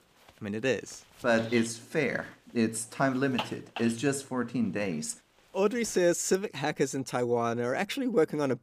I mean, it is. But it's fair, it's time limited, it's just 14 days. Audrey says civic hackers in Taiwan are actually working on a